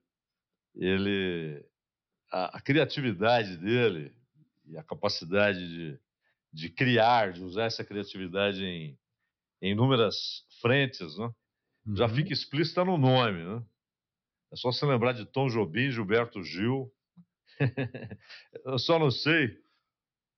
ele, a, a criatividade dele e a capacidade de, de criar, de usar essa criatividade em, em inúmeras frentes, né? uhum. já fica explícita no nome. Né? É só se lembrar de Tom Jobim, Gilberto Gil. Eu só não sei,